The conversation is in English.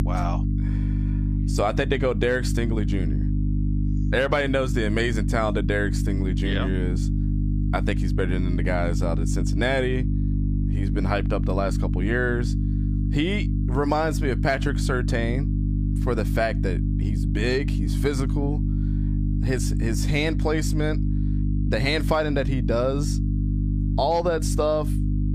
wow so i think they go derek stingley jr everybody knows the amazing talent that derek stingley jr yeah. is I think he's better than the guys out of Cincinnati. He's been hyped up the last couple years. He reminds me of Patrick Sertain for the fact that he's big, he's physical, his his hand placement, the hand fighting that he does, all that stuff,